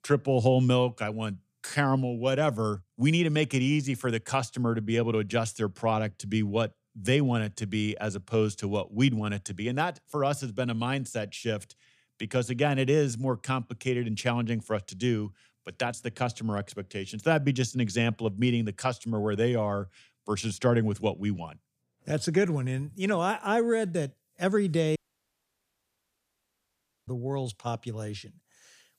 triple whole milk, I want Caramel, whatever, we need to make it easy for the customer to be able to adjust their product to be what they want it to be as opposed to what we'd want it to be. And that for us has been a mindset shift because, again, it is more complicated and challenging for us to do, but that's the customer expectations. So that'd be just an example of meeting the customer where they are versus starting with what we want. That's a good one. And, you know, I, I read that every day the world's population.